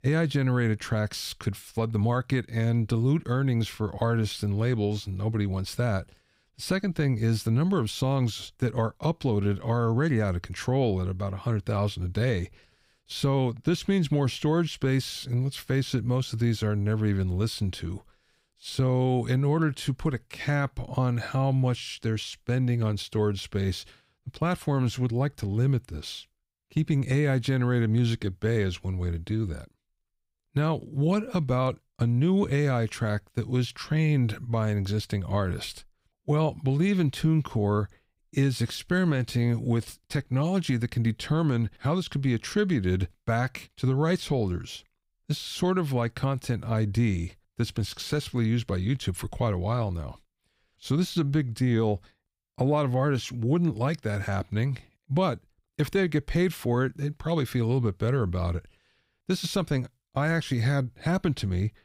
ai generated tracks could flood the market and dilute earnings for artists and labels and nobody wants that the second thing is the number of songs that are uploaded are already out of control at about 100000 a day so this means more storage space and let's face it most of these are never even listened to so, in order to put a cap on how much they're spending on storage space, the platforms would like to limit this. Keeping AI generated music at bay is one way to do that. Now, what about a new AI track that was trained by an existing artist? Well, Believe in TuneCore is experimenting with technology that can determine how this could be attributed back to the rights holders. This is sort of like Content ID that's been successfully used by youtube for quite a while now so this is a big deal a lot of artists wouldn't like that happening but if they get paid for it they'd probably feel a little bit better about it this is something i actually had happen to me